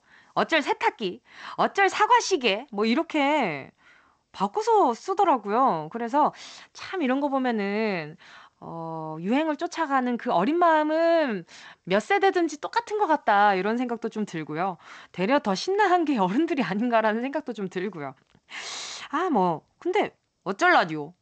어쩔 세탁기, 어쩔 사과시계, 뭐 이렇게 바꿔서 쓰더라고요. 그래서, 참 이런 거 보면은, 어, 유행을 쫓아가는 그 어린 마음은 몇 세대든지 똑같은 것 같다, 이런 생각도 좀 들고요. 대려 더 신나한 게 어른들이 아닌가라는 생각도 좀 들고요. 아, 뭐, 근데, 어쩔 라디오?